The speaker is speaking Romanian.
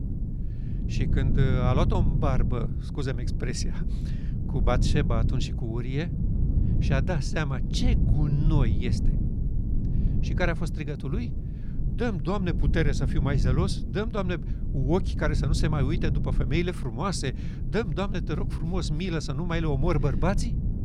Și când a luat-o în barbă, scuze expresia, cu Batșeba atunci și cu Urie, și a dat seama ce gunoi este. Și care a fost strigătul lui? Dăm, Doamne, putere să fiu mai zelos, dăm, Doamne, ochi care să nu se mai uite după femeile frumoase, dăm, Doamne, te rog frumos, milă să nu mai le omor bărbații?